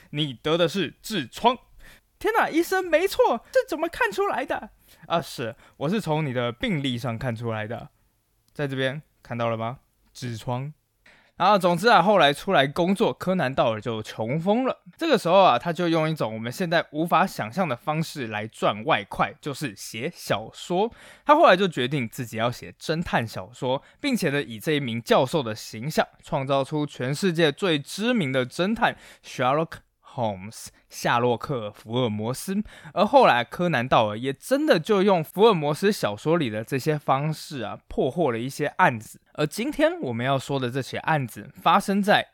，你得的是痔疮。”天哪、啊，医生，没错，这怎么看出来的？啊，是，我是从你的病历上看出来的，在这边看到了吗？痔疮。然后，总之啊，后来出来工作，柯南道尔就穷疯了。这个时候啊，他就用一种我们现在无法想象的方式来赚外快，就是写小说。他后来就决定自己要写侦探小说，并且呢，以这一名教授的形象，创造出全世界最知名的侦探夏洛 k Holmes，夏洛克·福尔摩斯，而后来柯南·道尔也真的就用福尔摩斯小说里的这些方式啊，破获了一些案子。而今天我们要说的这起案子，发生在